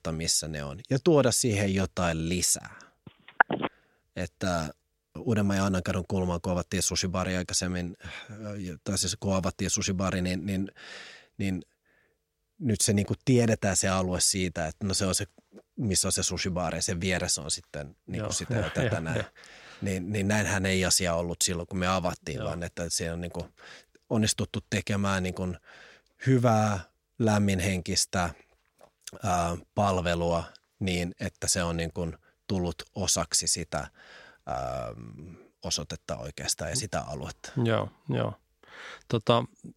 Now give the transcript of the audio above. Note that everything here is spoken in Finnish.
missä ne on, ja tuoda siihen jotain lisää. Että Uudenmaan ja Annankadun kulmaan, kun avattiin aikaisemmin, tai siis kun avattiin niin, niin, niin, nyt se niinku tiedetään se alue siitä, että no se on se, missä on se Sushibari, ja sen vieressä on sitten niinku Joo, sitä jo, ja tätä ja, näin. Ja. Niin, niin, näinhän ei asia ollut silloin, kun me avattiin, Joo. vaan että siinä on niinku onnistuttu tekemään niinku hyvää, lämminhenkistä henkistä palvelua niin, että se on niin kuin, tullut osaksi sitä ä, osoitetta oikeastaan ja sitä aluetta. Joo, joo. Tota,